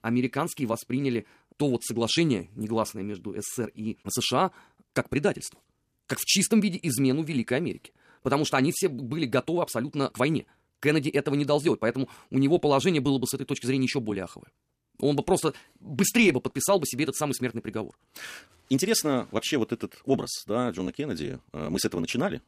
американские восприняли то вот соглашение негласное между ссср и сша как предательство как в чистом виде измену великой америки потому что они все были готовы абсолютно к войне кеннеди этого не дал сделать поэтому у него положение было бы с этой точки зрения еще более аховое. Он бы просто быстрее бы подписал бы себе этот самый смертный приговор. Интересно вообще вот этот образ да, Джона Кеннеди. Мы с этого начинали.